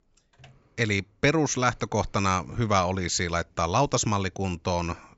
Eli peruslähtökohtana hyvä olisi laittaa lautasmallikuntoon,